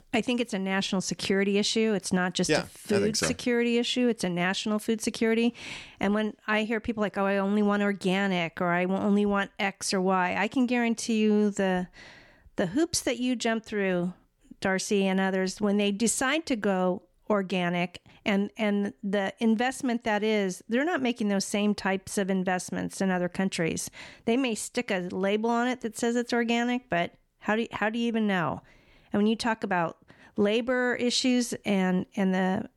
i think it's a national security issue it's not just yeah, a food so. security issue it's a national food security and when i hear people like oh i only want organic or i only want x or y i can guarantee you the the hoops that you jump through darcy and others when they decide to go Organic and and the investment that is, they're not making those same types of investments in other countries. They may stick a label on it that says it's organic, but how do you, how do you even know? And when you talk about labor issues and and the